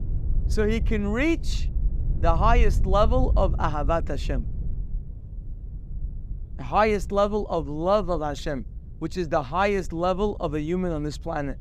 so he can reach the highest level of ahavat Hashem, the highest level of love of Hashem, which is the highest level of a human on this planet.